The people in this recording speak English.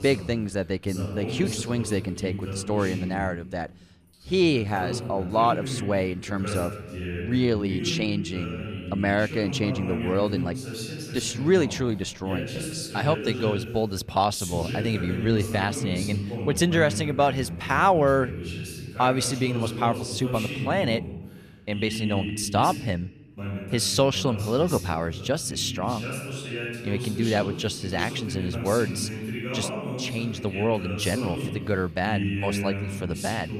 big things that they can, like huge swings they can take with the story and the narrative, that he has a lot of sway in terms of really changing America and changing the world. And like, just really truly destroying things. I hope they go as bold as possible. I think it'd be really fascinating. And what's interesting about his power, obviously being the most powerful soup on the planet, and basically no one can stop him, his social and political power is just as strong. You know, he can do that with just his actions and his words, just change the world in general for the good or bad, and most likely for the bad.